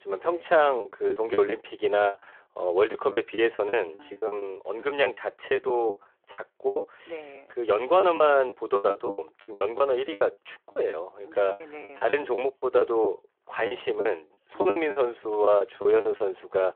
평창 네. 그 동계올림픽이나, 어, 월드컵에 비해서는 음. 지금 언급량 자체도 작고, 네. 그 연관어만 보더라도 지금 연관어 1위가 축구예요 그러니까, 네, 네. 다른 종목보다도 관심은 손흥민 선수와 조현우 선수가